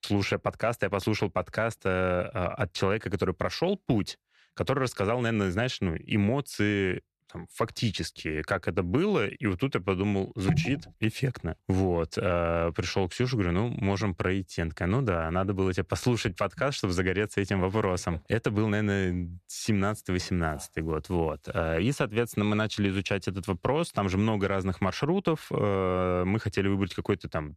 слушая подкаст, я послушал подкаст а, от человека, который прошел путь, который рассказал, наверное, знаешь, ну, эмоции Фактически, как это было, и вот тут я подумал, звучит эффектно. Вот, пришел Ксюша, говорю: ну, можем пройти. Ну да, надо было тебя послушать подкаст, чтобы загореться этим вопросом. Это был, наверное, 17-18 год. Вот, и соответственно, мы начали изучать этот вопрос. Там же много разных маршрутов. Мы хотели выбрать какой-то там